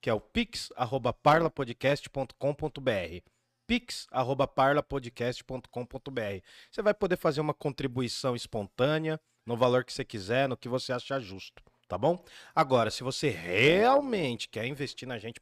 que é o pix.parlapodcast.com.br. Pix.parlapodcast.com.br. Você vai poder fazer uma contribuição espontânea. No valor que você quiser, no que você achar justo, tá bom? Agora, se você realmente quer investir na gente